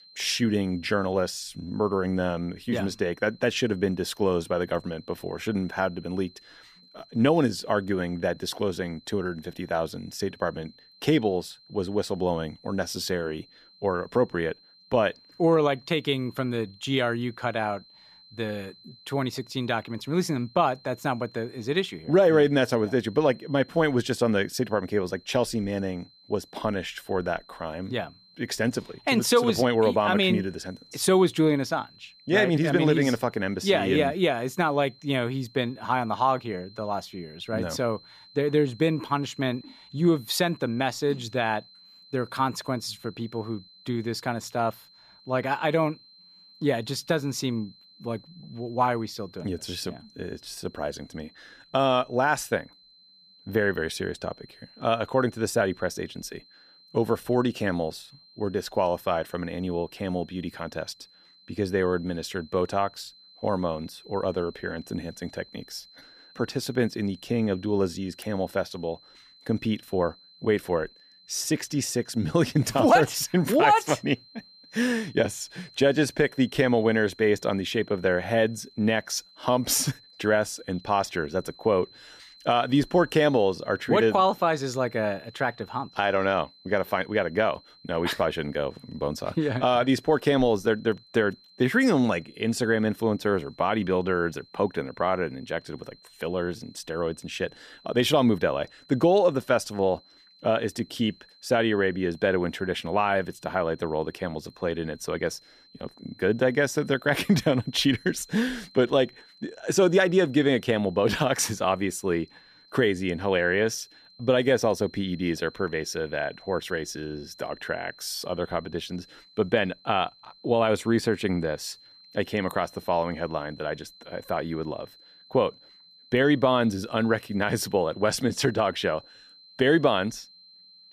shooting journalists, murdering them. Huge yeah. mistake. That that should have been disclosed by the government before. Shouldn't have had to have been leaked. Uh, no one is arguing that disclosing two hundred and fifty thousand State Department cables was whistleblowing or necessary or appropriate. But or like taking from the GRU cutout the 2016 documents and releasing them, but that's not what the, is it issue here? Right, right. And that's not yeah. what at issue, but like my point was just on the State Department cables, like Chelsea Manning was punished for that crime. Yeah. Extensively. And so the, was, to the point where Obama I mean, commuted the sentence. So was Julian Assange. Right? Yeah, I mean, he's I been mean, living he's, in a fucking embassy. Yeah, and, yeah, yeah. It's not like, you know, he's been high on the hog here the last few years, right? No. So there, there's been punishment. You have sent the message that there are consequences for people who do this kind of stuff. Like I, I don't, yeah, it just doesn't seem like, why are we still doing it? Yeah, it's this? Su- yeah. its surprising to me. Uh, last thing, very, very serious topic here. Uh, according to the Saudi Press Agency, over 40 camels were disqualified from an annual camel beauty contest because they were administered Botox, hormones, or other appearance-enhancing techniques. Participants in the King Abdullah Aziz Camel Festival compete for—wait for it—66 for it, million dollars in prize what? money. yes, judges pick the camel winners based on the shape of their heads, necks, humps, dress, and postures. That's a quote. Uh, these poor camels are treated. What qualifies as like a attractive hump? I don't know. We gotta find. We gotta go. No, we probably shouldn't go. Bonesaw. Yeah. Uh, these poor camels. They're they're they're they're treating them like Instagram influencers or bodybuilders. They're poked and they're prodded and injected with like fillers and steroids and shit. Uh, they should all move to L.A. The goal of the festival. Uh, is to keep Saudi Arabia's Bedouin tradition alive. It's to highlight the role the camels have played in it. So I guess you know, good. I guess that they're cracking down on cheaters. but like, so the idea of giving a camel Botox is obviously crazy and hilarious. But I guess also PEDs are pervasive at horse races, dog tracks, other competitions. But Ben, uh, while I was researching this, I came across the following headline that I just I thought you would love. "Quote: Barry Bonds is unrecognizable at Westminster Dog Show. Barry Bonds."